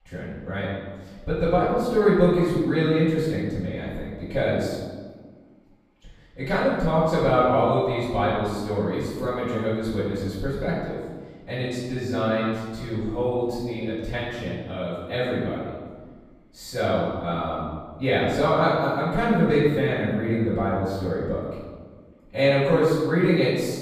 right? But the Bible story book is really interesting to me, I think, because. It kind of talks about all of these Bible stories from a Jehovah's Witnesses perspective, and it's designed to hold the attention of everybody. So um, yeah, so I, I'm kind of a big fan of reading the Bible story book, and of course, reading it